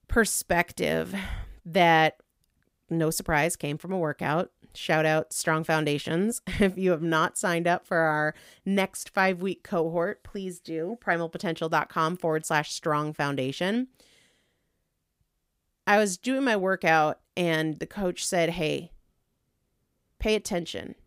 perspective that. No surprise, came from a workout. Shout out Strong Foundations. If you have not signed up for our next five week cohort, please do primalpotential.com forward slash strong foundation. I was doing my workout, and the coach said, Hey, pay attention